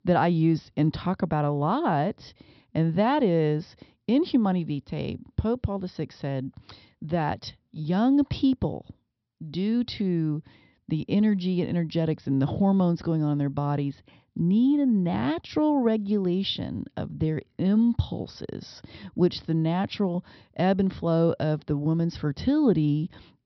that i use and talk about a lot and that is in humani vitae pope paul vi said that young people due to the energy and energetics and the hormones going on in their bodies need a natural regulation of their impulses which the natural ebb and flow of the woman's fertility